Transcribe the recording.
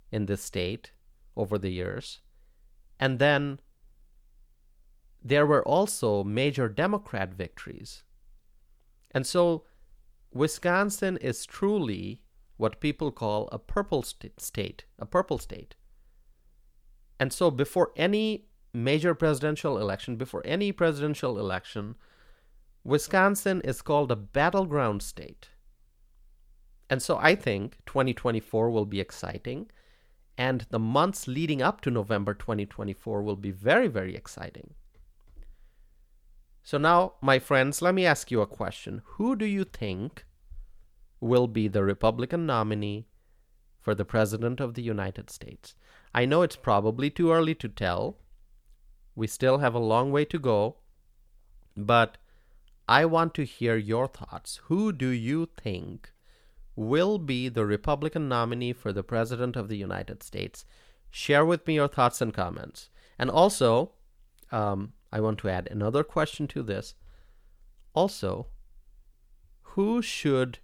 In this state over the years. And then there were also major Democrat victories. And so Wisconsin is truly what people call a purple state, state, a purple state. And so before any major presidential election, before any presidential election, Wisconsin is called a battleground state. And so I think 2024 will be exciting. And the months leading up to November 2024 will be very, very exciting. So, now, my friends, let me ask you a question. Who do you think will be the Republican nominee for the President of the United States? I know it's probably too early to tell. We still have a long way to go. But I want to hear your thoughts. Who do you think? Will be the Republican nominee for the President of the United States? Share with me your thoughts and comments. And also, um, I want to add another question to this. Also, who should